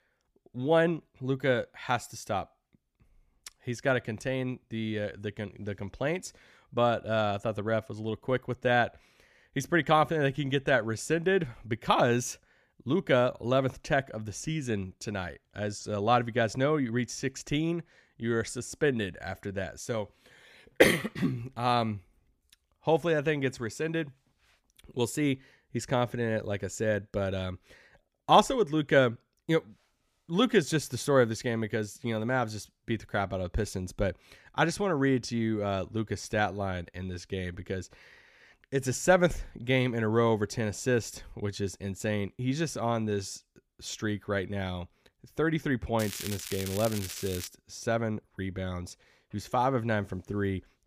One, Luca has to stop. He's got to contain the uh, the, con- the complaints, but uh, I thought the ref was a little quick with that. He's pretty confident that he can get that rescinded because Luca, 11th tech of the season tonight. As a lot of you guys know, you reach 16, you are suspended after that. So um, hopefully that thing gets rescinded. We'll see he's confident like i said but um, also with luca you know luca's just the story of this game because you know the mavs just beat the crap out of the pistons but i just want to read to you uh, luca's stat line in this game because it's a seventh game in a row over 10 assists which is insane he's just on this streak right now 33 points in this game 11 assists 7 rebounds He was 5 of 9 from 3